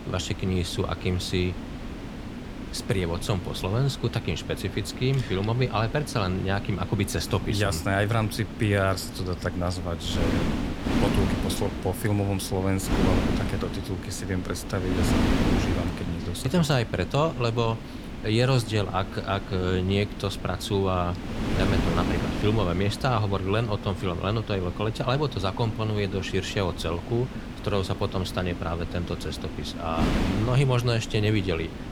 vaše knihy sú akýmsi s prievodcom po Slovensku, takým špecifickým filmovým, ale predsa len nejakým akoby cestopisom. Jasné, aj v rámci PR sa to dá tak nazvať, že potulky po, slo- po filmovom Slovensku alebo takéto titulky si viem predstaviť a sam ich používam, keď niekto sa... Pýtam sa po... aj preto, lebo je rozdiel, ak, ak niekto spracúva dáme to napríklad filmové miesta a hovorí len o tom filmu, len o tej lokoleči, alebo to zakomponuje do širšieho celku, z ktorou sa potom stane práve tento cestopis. A mnohí možno ešte nevideli